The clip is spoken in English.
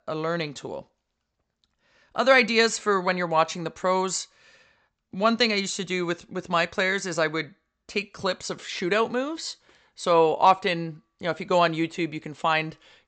a learning tool other ideas for when you're watching the pros one thing i used to do with with my players is i would take clips of shootout moves so often you know, if you go on YouTube, you can find,